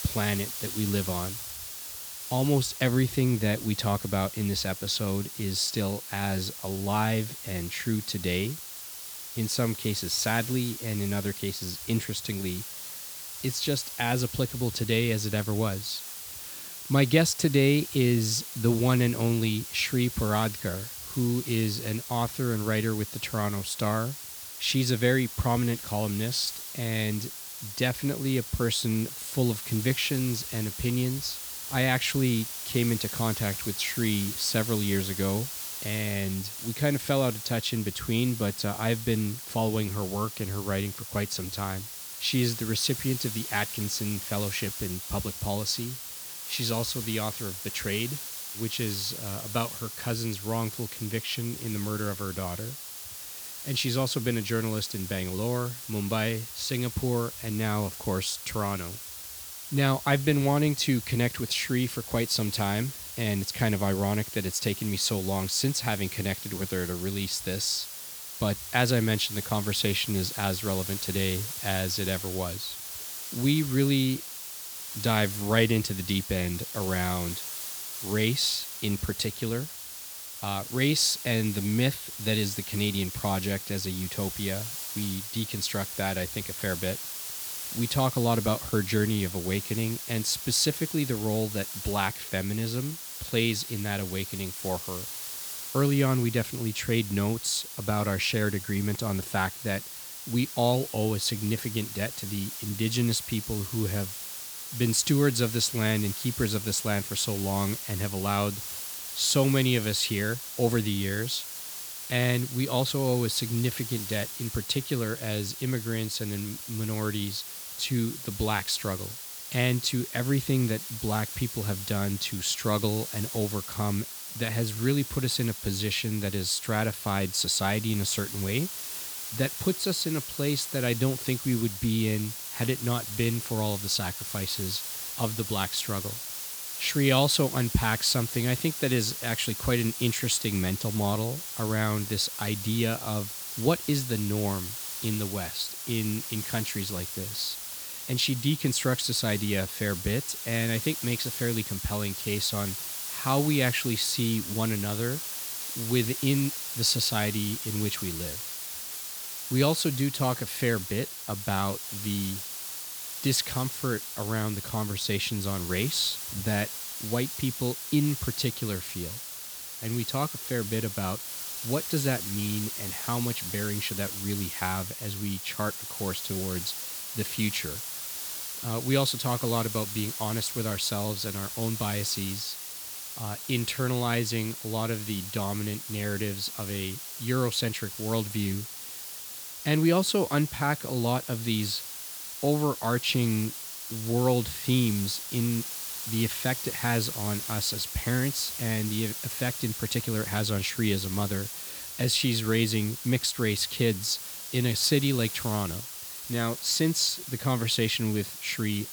planet that we live on, almost everything that we talk about in this episode is still as alive and true today. In some cases sadly, and in other cases interestingly, it's just as applicable today as it ever was. My guest today is the one and only Shri Paradkar, who is an author and writer with the Toronto Star. She's a very prominent columnist and definitely a person full of convictions and opinions. I actually came into contact with Shri several years ago. And we kind of fell out of touch in between, but uh, I've been following her work and her writing for quite some time. She is the recipient of the Atkinson Fellowship in Public Policy. She's also the author of Betrayed, which is uh, about her cousin's wrongful conviction in the murder of her daughter. And she's also been a journalist in Bangalore, Mumbai, Singapore, and now, of course, Toronto now i've been wanting to connect with shri for quite some time and it's kind of ironic that it's taken me so long since having connected with her to release this but as i mentioned the conversation is as relevant today as it ever was we really dive right into the deep end around race in particular uh, race and the myth that is the canadian project as a utopia we deconstruct that i think a fair bit we talk a lot about her journey of awakening and specifically the role that Black feminism plays in that awakening for her. Early on, we definitely trade notes about our shared agreement on the fact that we all owe a significant debt to the indigenous people who have been stewards of this land and keepers of this land for so long and have allowed so many of us here over the years. And we also owe a significant debt, in particular as immigrants and in minorities, to the Black struggle and to everything that Black people have done to struggle and overcome that has really put us in a position that has stratified society in a certain way, that puts us in a place that I don't think we would be in had it not been for all of the sacrifices of the Black struggle. Shri also unpacks something I think that is actually quite an interesting mental model around this idea of what is the norm in the West, in, in countries like this. And she deconstructs this idea a fair bit and I think makes a fairly compelling case on how we actually see one another within the society in which we live. We also do talk a fair bit about the discomfort around the conversations on race that white people in particular feel and we talk a fair bit about what does that mean and how much bearing should that really have as we chart a course towards the future uh, we also talk a lot about being honest with ourselves and our own biases uh, internalizing a lot of the dominant narratives of a eurocentric worldview and we also unpack a lot of these Overarching world themes in the effect it has on us as parents, and the effect in particular it has on Shree as a mother, as she's raising mixed race kids in a city like Toronto. Now, since the conversation with Shree,